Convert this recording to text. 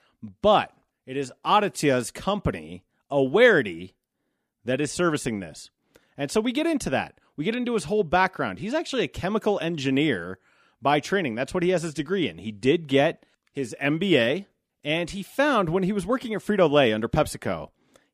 but it is Aditya's company, Awarety, that is servicing this. And so we get into that. We get into his whole background. He's actually a chemical engineer by training. That's what he has his degree in. He did get. His MBA, and he found when he was working at Frito Lay under PepsiCo,